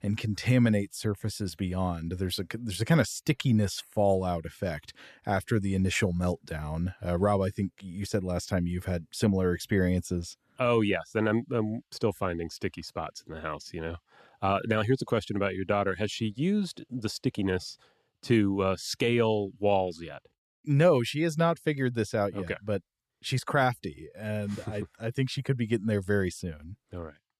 and contaminate surfaces beyond. There's a there's a kind of stickiness fallout effect after the initial meltdown. Uh, Rob, I think you said last time you've had similar experiences. Oh yes, and I'm, I'm still finding sticky spots in the house. You know. Uh, now here's a question about your daughter: Has she used the stickiness to uh, scale walls yet? No, she has not figured this out okay. yet. But she's crafty and I, I think she could be getting there very soon all right